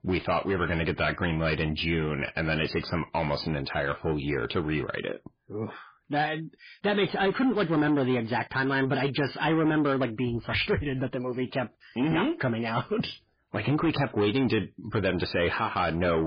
We thought we were going to get that green light in June, and then it takes them almost an entire full year to rewrite it. Oof. That that makes. I couldn't like remember the exact timeline, but I just I remember like being frustrated that the movie kept mm-hmm. not coming out. I think we kept waiting to, for them to say, haha, no,